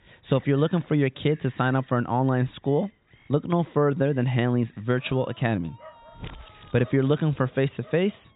So if you're looking for your kid to sign up for an online school, look no further than Hanley's Virtual Academy. But if you're looking for face to face,